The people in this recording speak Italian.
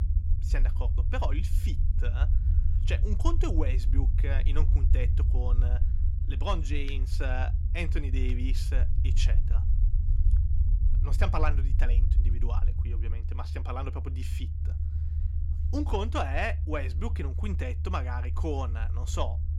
siamo d'accordo però il fit cioè un conto è Westbrook in un contetto con LeBron James Anthony Davis eccetera non stiamo parlando di talento individuale qui ovviamente ma stiamo parlando proprio di fit un conto è Westbrook in un quintetto magari con, non so,